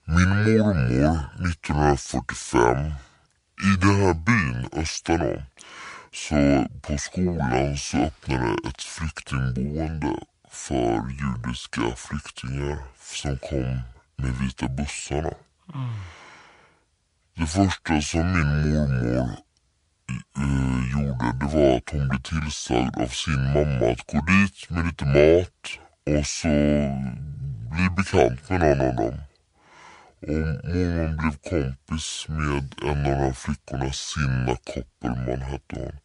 Min mormor, 1945. I den här byn, Östano, så på skolan så öppnade ett flyktingboende för judiska flyktingar som kom med vita bussarna. Mm. Det första som min mormor uh, gjorde det var att hon blev tillsagd av sin mamma att gå dit med lite mat och så bli bekant med någon av dem. Och Mormor blev kompis med en av de här flickorna, Sinna Koppelman. hette hon.